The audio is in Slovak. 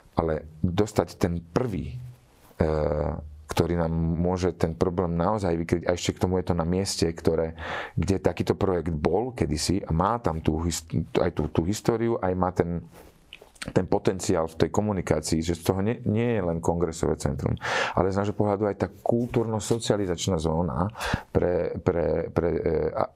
Ale dostať ten prvý, uh, ktorý nám môže ten problém naozaj vykryť, a ešte k tomu je to na mieste, ktoré kde takýto projekt bol kedysi a má tam tú, aj tú, tú históriu, aj má ten, ten potenciál v tej komunikácii, že z toho nie, nie je len kongresové centrum. Ale z nášho pohľadu aj tá kultúrno-socializačná zóna pre, pre, pre